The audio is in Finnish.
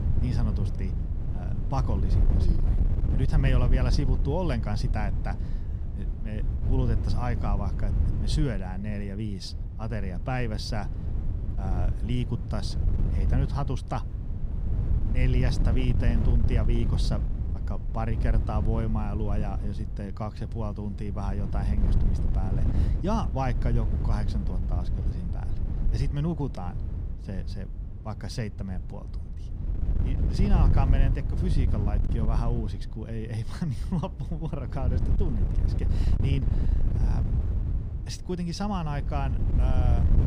niin sanotusti äh, pakollisiin asioihin. Mm. Ja nythän me ei ole vielä sivuttu ollenkaan sitä, että me, me kulutettaisiin aikaa vaikka, että me syödään neljä, viisi ateria päivässä, äh, liikuttaisiin heitä nyt hatusta neljästä viiteen tuntia viikossa vaikka pari kertaa voimailua ja, ja sitten kaksi ja puoli tuntia vähän jotain hengästymistä päälle ja vaikka joku 8000 askelta siinä päälle. Ja sitten me nukutaan se, se vaikka seitsemän ja puoli tuntia. Niin siinä alkaa mennä tekö fysiikan laitkin on vähän uusiksi, kun ei, ei vaan niin loppu vuorokaudesta tunnit kesken. Niin ähm, sitten kuitenkin samaan aikaan